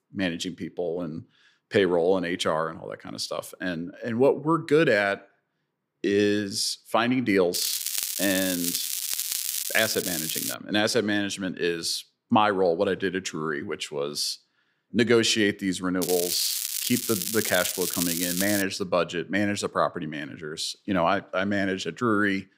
managing people and payroll and HR and all that kind of stuff and and what we're good at is finding deals and asset managing them and asset management is my role what I did at Drury which was negotiate these renewals keep the the cash flow coming in manage the budget manage the property managers you know I, I manage a Drury